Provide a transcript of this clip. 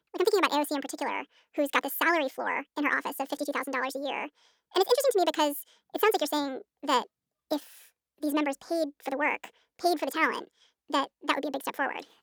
like i'm thinking about AOC in particular who's got this salary floor in her office of $52,000 a year and it's interesting to me because it sounds like you're saying that if these members paid for the work paid for the talent that that would be a big step forward